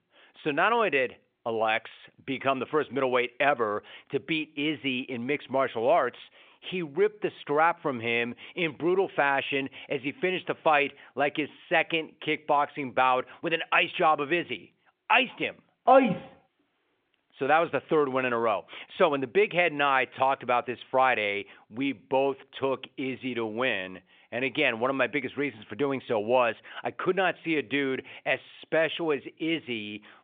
So not only did alex become the first middleweight ever to beat izzy in mixed martial arts he ripped the strap from him in brutal fashion as he finished the fight like his second kickboxing bout with an ice job of izzy iced him ice so that was the third win in a row so when the big head and i talked about this friday we both took izzy to win and again, one of my biggest reasons for doing so was I could not see a dude as special as Izzy